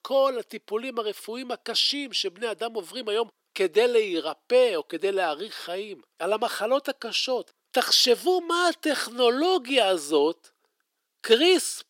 כל הטיפולים הרפואיים הקשים שבני אדם עוברים היום. כדי להירפא או כדי להאריך חיים, על המחלות הקשות. תחשבו מה הטכנולוגיה הזאת